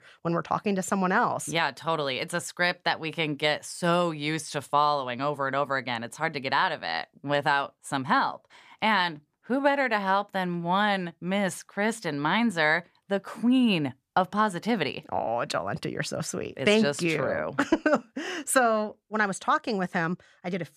when we're talking to someone else. Yeah, totally. It's a script that we can get so used to following over and over again, it's hard to get out of it without some help. And who better to help than one Miss Kristen Meinzer, the queen? of positivity. Oh, Jolanta, you're so sweet. It's Thank just you. true. so, when I was talking with him, I did a